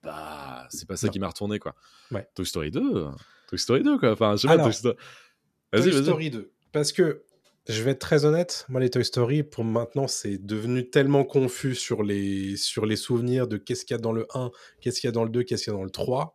pas, c'est pas ça non. qui m'a retourné quoi. Ouais. Talk Story 2. Toy Story 2 quoi. Enfin, je Toy Story 2. Parce que. Je vais être très honnête, moi les Toy Story, pour maintenant, c'est devenu tellement confus sur les, sur les souvenirs de qu'est-ce qu'il y a dans le 1, qu'est-ce qu'il y a dans le 2, qu'est-ce qu'il y a dans le 3.